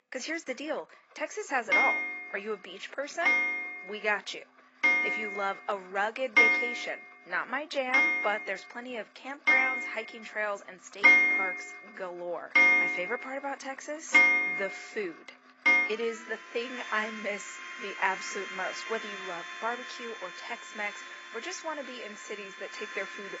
Because here's the deal Texas has it all. Are you a beach person? We got you. If you love a rugged vacation, not my jam, but there's plenty of campgrounds, hiking trails, and state parks galore. My favorite part about Texas the food. It is the thing I miss the absolute most, whether you love barbecue or Tex Mex, or just want to be in cities that take their food